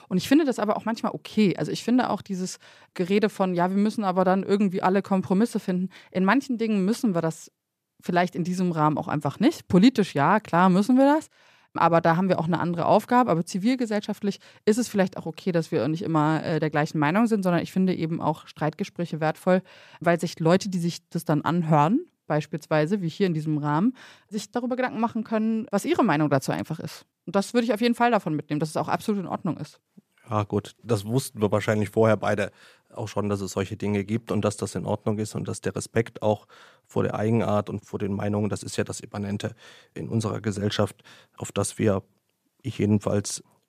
Und ich finde das aber auch manchmal okay. Also ich finde auch dieses Gerede von ja, wir müssen aber dann irgendwie alle Kompromisse finden. In manchen Dingen müssen wir das vielleicht in diesem Rahmen auch einfach nicht. Politisch ja, klar müssen wir das. Aber da haben wir auch eine andere Aufgabe. Aber zivilgesellschaftlich ist es vielleicht auch okay, dass wir nicht immer der gleichen Meinung sind, sondern ich finde eben auch Streitgespräche wertvoll, weil sich Leute, die sich das dann anhören, beispielsweise wie hier in diesem Rahmen, sich darüber Gedanken machen können, was ihre Meinung dazu einfach ist. Und das würde ich auf jeden Fall davon mitnehmen, dass es auch absolut in Ordnung ist. Ja gut, das wussten wir wahrscheinlich vorher beide auch schon, dass es solche Dinge gibt und dass das in Ordnung ist und dass der Respekt auch vor der Eigenart und vor den Meinungen, das ist ja das Emanente in unserer Gesellschaft, auf das wir, ich jedenfalls